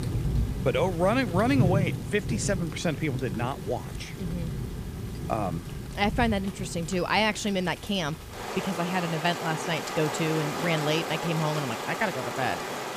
But oh, running, running away. Fifty-seven percent of people did not watch. Mm-hmm. Um, I find that interesting too. I actually am in that camp because I had an event last night to go to and ran late. And I came home and I'm like, I gotta go to bed.